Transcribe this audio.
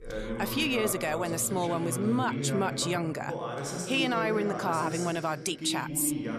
a few years ago when the small one was much, much younger, he and I were in the car having one of our deep chats.